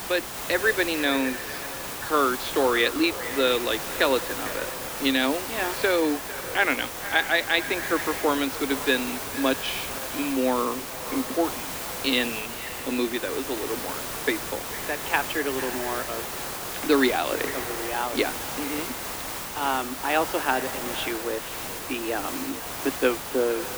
But everybody knows her story, at least the like skeleton of it. You know? Yeah. So I don't know. I I, I think her performance would have been much more important in a movie that was a little more faithful. That captured a little more of the reality of the reality. Yeah. I mm-hmm. see. Um, I also had an issue with the um with the, the,